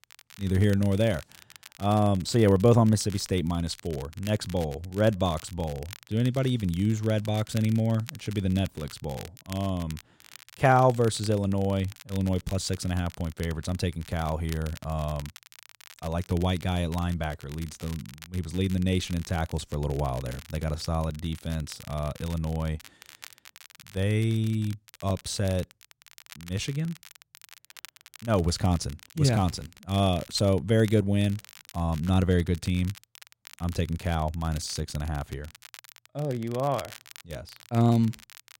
neither here nor there. Um, so yeah, we're both on Mississippi state minus four next bowl, red box bowl. Do anybody even use red box anymore? It should be the Netflix bowl. Um, Cal versus Illinois, Illinois plus six and a half point favorites. I'm taking Cal here. Um, I like the white guy at linebacker. Leads the he was leading the nation in tackles for a little while there. They got a solid defense. Uh, Illinois, they upset Michigan. No, Wisconsin. Wisconsin. Yeah. Uh, so very good win. Um, not a very good team. I'm taking Cal minus six and a half here. Oh, you are. Yes. Um,